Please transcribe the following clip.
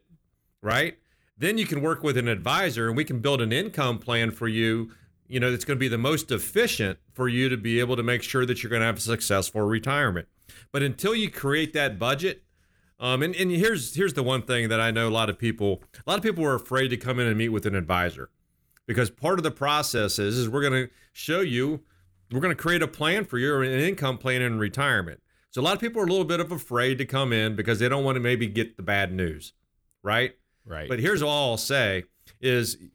right, then you can work with an advisor and we can build an income plan for you. You know, it's going to be the most efficient for you to be able to make sure that you're going to have a successful retirement. But until you create that budget, um, and, and here's here's the one thing that I know a lot of people a lot of people are afraid to come in and meet with an advisor because part of the process is, is we're going to show you we're going to create a plan for your income plan in retirement. So a lot of people are a little bit of afraid to come in because they don't want to maybe get the bad news, right? Right. But here's all I'll say is